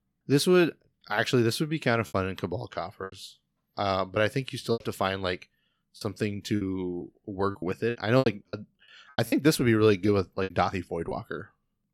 this would. Actually, this would be kind of fun in Cabal Coffers, uh, but I think you still have to find, like, something to work with it. I know like uh, I think this would be really good with like Dothy Voidwalker.